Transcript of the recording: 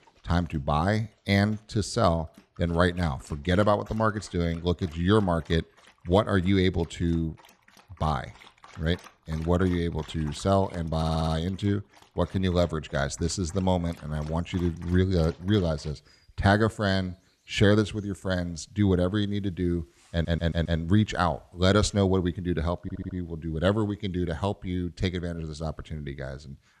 time to buy and to sell than right now forget about what the market's doing look at your market what are you able to buy right and what are you able to sell and buy into what can you leverage guys this is the moment and i want you to really uh, realize this tag a friend Share this with your friends. Do whatever you need to do and reach out. Let us know what we can do to help you. We'll do whatever we can do to help you take advantage of this opportunity, guys. And